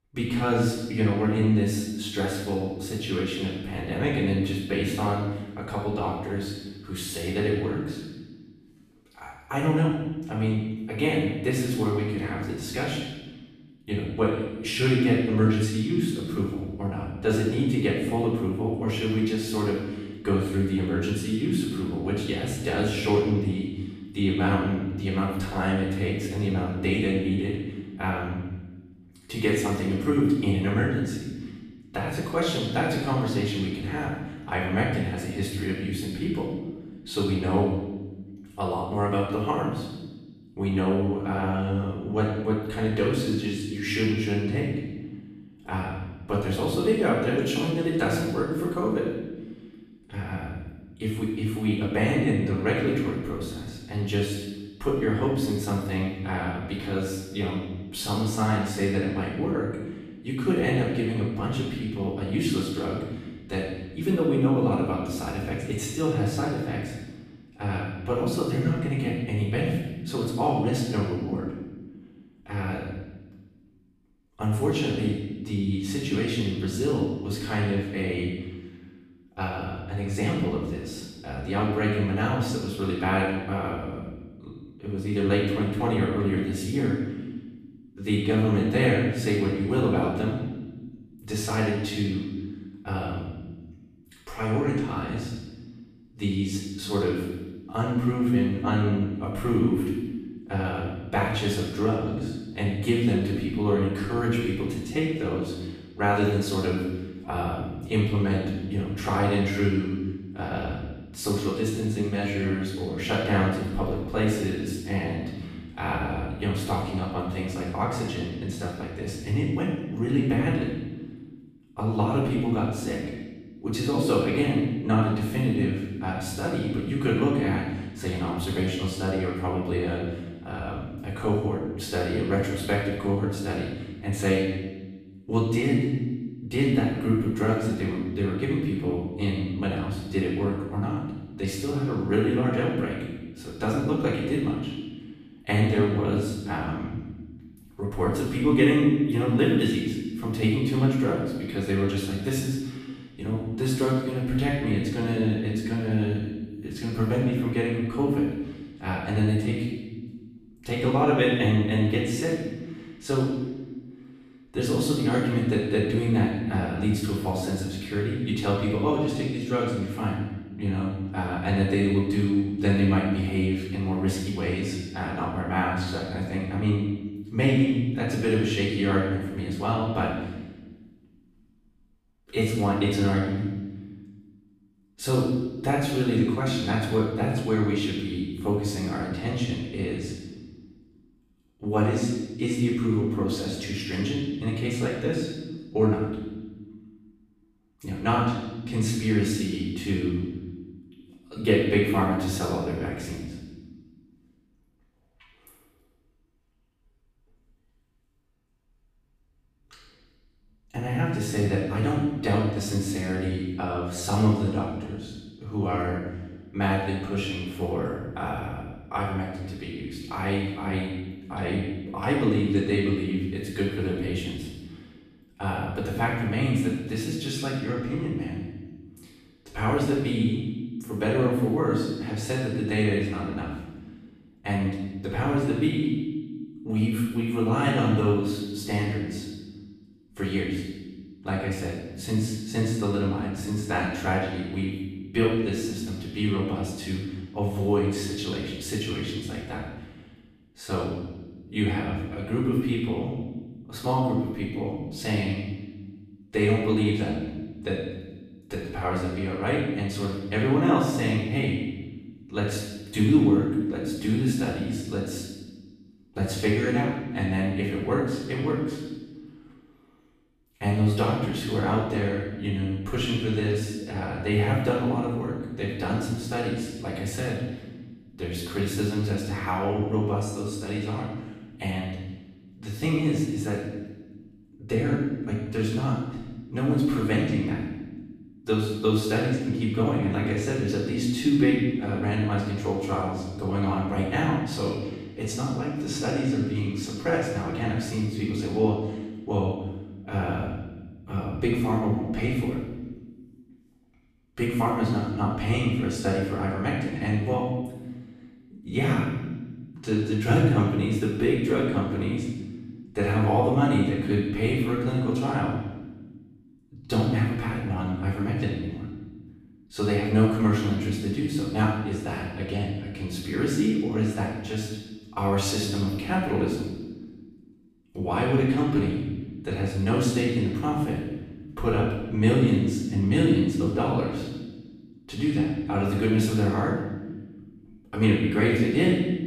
because you know we're in this stressful situation of a pandemic and then just based on a couple doctors who say that it works. I, I don't know. I mean, again, this is where we could have the discussion. You know, what should it get emergency use approval or not? Does it need to get full approval or should we just sort of? Go through the emergency use approval, which yes does shorten the the amount and the amount of time it takes and the amount of data needed um, to get something approved in an emergency. That's a question. That's a conversation we can have. Ivermectin has a history of use in people, so we know a lot more about the harms. We know uh, what what kind of dosages you should and shouldn't take. Uh, but there's also data out there that's showing that it doesn't work for COVID. Uh, if we if we abandon the regulatory process and just put your hopes in something uh, because you know some signs say that it might work, you could end up giving a bunch of people a useless drug that even though we know a lot about the side effects, it still has side effects. Uh, but also, they're not going to get any benefit, so it's all risk, no reward. Uh, unfortunately, the situation in Brazil was kind of a. Uh, an example of this uh, the outbreak in Manaus that was really bad. Uh, it was either late 2020 or earlier this year. The government there, say what you will about them, decided to um, prioritize these sort of unproven, unapproved uh, batches of drugs and give them to people or encourage people to take those rather than sort of. Um, implement you know tried and true uh, social distancing measures or shutdowns of public places and uh, you know stocking up on things like oxygen and stuff like this and it went really badly a lot of people got sick which is also again not a definitive uh, study but you could look at say an observational study or probably a, um, a cohort study a retrospective cohort study and say well did did that group of drugs that they were they were giving people in Manaus did it work or not? They still had a really large outbreak, so it doesn't look like it did much. And there was um, reports of people getting you know liver disease from taking too much drugs because they were just like, this is, you know, this drug's going to protect me. It's gonna it's gonna it's gonna prevent me from getting COVID, uh, and then they take take a lot of it and and get sick. So. There's also the argument that, that doing that uh, leads to a false sense of security. You tell people, "Oh, just take these drugs and you're fine," you know, uh, and that they will do. Then they might behave in more risky ways, uh, not wear masks, that kind of thing. I mean, maybe that's a bit of a shaky argument for me as well, but it's one. It's an argument. So that's really the question. That's what. That's where we should be focusing our attention is. What is. Is the approval process too stringent in a case like this, or not? You know, not conspiracy to get big pharma to sell all their vaccines. And I have to say that I don't doubt the sincerity of some of the doctors who are madly pushing for uh, ivermectin to be used. I I I. I believe that they believe it's good for their patients, uh, but the fact remains that this is just like your opinion, man. The powers that be for better or for worse have said that the data is not enough, and the powers that be we've we've relied on those standards for years, like i said since since the since that tragedy we've built this system to be robust to avoid situa- situations like that so you have a group of people, a small group of people, saying they don't believe that that that the powers that be are right, and sort of everyone else saying, "Hey, let's do the work, let's do the studies, let's let's figure it out." And then if it works, it works. And those doctors who are out there, you know, pushing for this, uh, they have done a lot of work. They've done some studies. Like I said, there's criticisms as to how robust those studies are. And the thing is, is that they're like there's not no one's preventing that. Those those studies can keep going. And like I said, there's at least two big uh, randomized control trials going on right now. So it's not like the studies are being suppressed. Now again, I've seen people say, well, well, uh, uh big pharma won't pay for it. Big pharma's not not paying for a study for ivermectin. And well, yeah. The, the drug companies, the big drug companies that have all the money that could pay for a clinical trial, don't have a patent on ivermectin anymore. So they have no commercial interest to do so. Now, is that, again, a conspiracy or is that just our system of capitalism? Why would a company that has no stake in the profit put up millions and millions of dollars to do that out of the goodness of their heart? I mean, it would be great if they did.